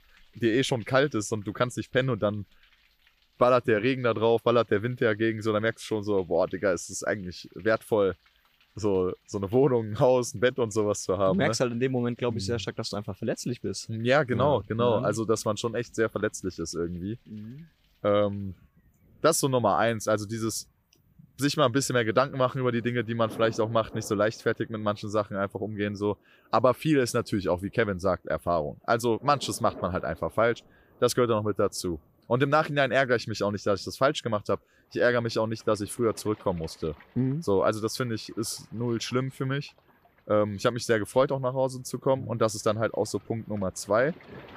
die eh schon kalt ist und du kannst dich pennen und dann ballert der Regen da drauf ballert der Wind dagegen so dann merkst du schon so boah Digga, ist es eigentlich wertvoll so so eine Wohnung ein Haus ein Bett und sowas zu haben Du merkst ne? halt in dem Moment glaube ich sehr stark dass du einfach verletzlich bist ja genau genau also dass man schon echt sehr verletzlich ist irgendwie mhm. ähm, das ist so Nummer eins also dieses sich mal ein bisschen mehr Gedanken machen über die Dinge, die man vielleicht auch macht, nicht so leichtfertig mit manchen Sachen einfach umgehen so. Aber viel ist natürlich auch, wie Kevin sagt, Erfahrung. Also manches macht man halt einfach falsch. Das gehört auch mit dazu. Und im Nachhinein ärgere ich mich auch nicht, dass ich das falsch gemacht habe. Ich ärgere mich auch nicht, dass ich früher zurückkommen musste. Mhm. So, also das finde ich ist null schlimm für mich. Ähm, ich habe mich sehr gefreut, auch nach Hause zu kommen mhm. und das ist dann halt auch so Punkt Nummer zwei,